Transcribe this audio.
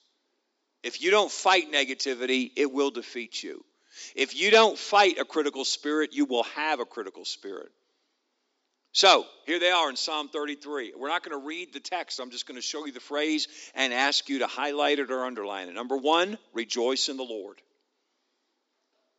If you don't fight negativity, it will defeat you. If you don't fight a critical spirit, you will have a critical spirit. So here they are in Psalm 33. We're not gonna read the text, I'm just gonna show you the phrase and ask you to highlight it or underline it. Number one, rejoice in the Lord.